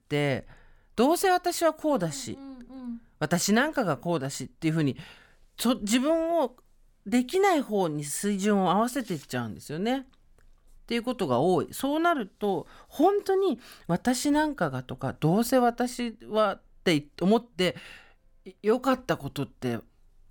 てどうせ私はこうだし、うんうんうん、私なんかがこうだしっていうふうに自分を。できない方に水準を合わせていっちゃうんですよね。っていうことが多い。そうなると、本当に私なんかがとか、どうせ私はって思ってよかったことって